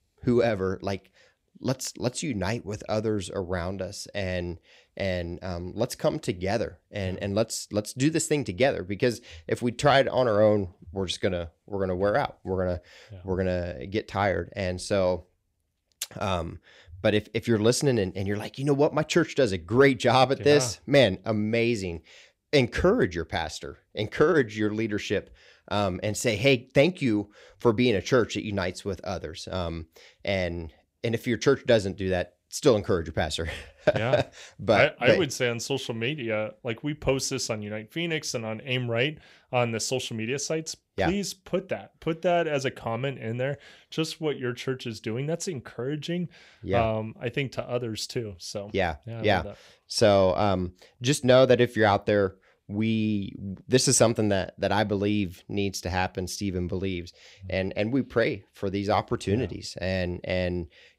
whoever, like let's let's unite with others around us and and um let's come together and and let's let's do this thing together because if we try it on our own we're just gonna we're gonna wear out we're gonna yeah. we're gonna get tired and so um but if if you're listening and, and you're like you know what my church does a great job at yeah. this man amazing encourage your pastor encourage your leadership um and say hey thank you for being a church that unites with others um and and if your church doesn't do that still encourage your pastor yeah but i, I but, would say on social media like we post this on unite phoenix and on aim right on the social media sites yeah. please put that put that as a comment in there just what your church is doing that's encouraging yeah um, i think to others too so yeah yeah, yeah. so um, just know that if you're out there we this is something that that i believe needs to happen stephen believes and and we pray for these opportunities yeah. and and